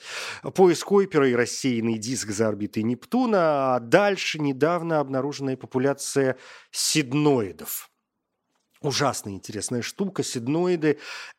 Поиск опера и рассеянный диск за орбитой Нептуна. А дальше недавно обнаруженная популяция седноидов. Ужасная интересная штука. Седноиды